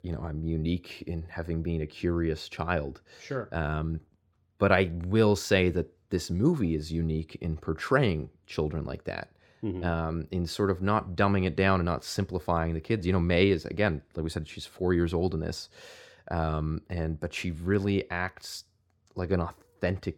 you know, I'm unique in having been a curious child. Sure. Um, but I will say that this movie is unique in portraying children like that, mm-hmm. um, in sort of not dumbing it down and not simplifying the kids. You know, May is, again, like we said, she's four years old in this. Um, and but she really acts like an